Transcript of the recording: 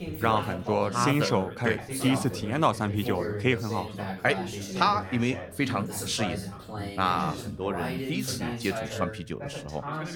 让很多新手开以第一次体验到酸啤酒也可以很好喝？啊、哎，它因为非常适应，那很多人第一次接触酸啤酒的时候